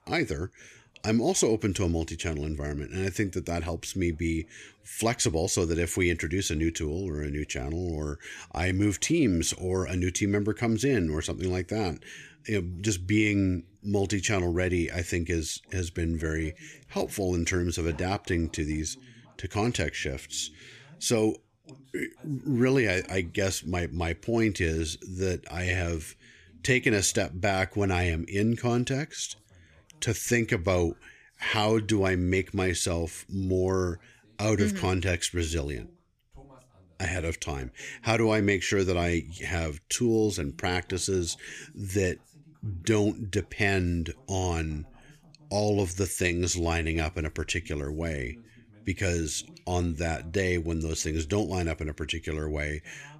either. I'm also open to a multi-channel environment. And I think that that helps me be flexible so that if we introduce a new tool or a new channel or I move teams or a new team member comes in or something like that, you know, just being multi-channel ready, I think is, has been very helpful in terms of adapting to these, to context shifts. So really, I, I guess my, my point is that I have taken a step back when I am in context. To think about how do I make myself more out of mm-hmm. context resilient ahead of time? How do I make sure that I have tools and practices that don't depend on all of the things lining up in a particular way? Because on that day, when those things don't line up in a particular way,